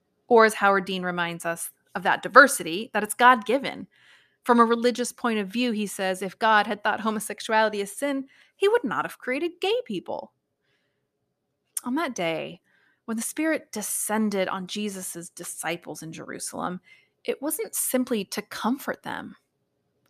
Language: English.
Or as Howard Dean reminds us of that diversity, that it's God given. From a religious point of view, he says, if God had thought homosexuality a sin, he would not have created gay people. On that day, when the Spirit descended on Jesus' disciples in Jerusalem, it wasn't simply to comfort them,